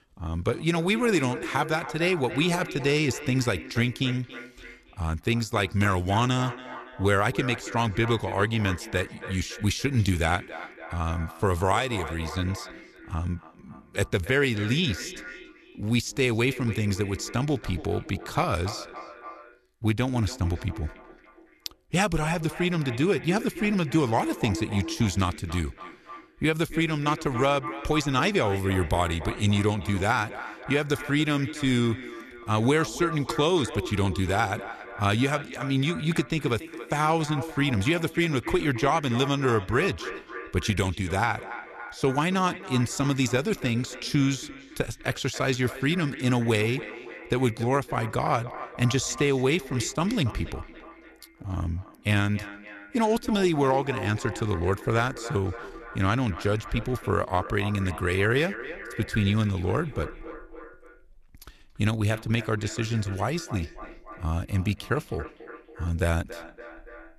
Um, but you know, we really don't have that today. What we have today is things like drinking, uh, things like marijuana, where I can make strong biblical arguments that you sh- we shouldn't do that um, for a variety of reasons. Um, at the very least, we stay away from things that would stumble people because. We don't want to stumble, people. Yeah, but I have the freedom to do it. You have the freedom to do a lot of things that you choose not to do. You have the freedom not to rub poison ivy all over your body, but and you don't do that. You have the freedom to uh, wear certain clothes, but you don't do that. Uh, you have—I mean, you—you you could think of a thousand freedoms. You have the freedom to quit your job and live under a bridge, but you don't do that. So why not, in some of these other things, choose to exercise your freedom in a way? That would glorify God and just stay away from stumbling people. Um, and you know, ultimately, we're all going to answer to the Lord for that. So, you know, I don't judge people for operating in the gray area. It's between you and the Lord. But you know, we have to make our decisions wisely uh, and be careful uh, that